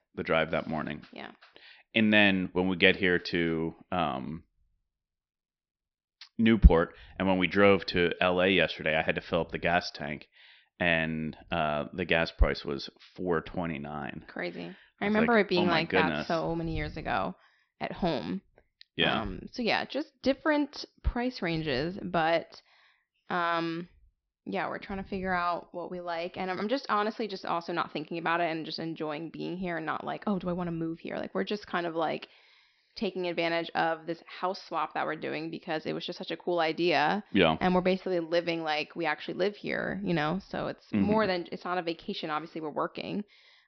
the drive that morning. Yeah. And then when we get here to um, Newport, and when we drove to LA yesterday, I had to fill up the gas tank and uh the gas price was 429 crazy i, I remember like, it being oh like goodness. that so many years ago at home yeah um, so yeah just different price ranges but um yeah we're trying to figure out what we like and i'm just honestly just also not thinking about it and just enjoying being here and not like oh do i want to move here like we're just kind of like Taking advantage of this house swap that we're doing because it was just such a cool idea, yeah. And we're basically living like we actually live here, you know. So it's mm-hmm. more than it's not a vacation. Obviously, we're working,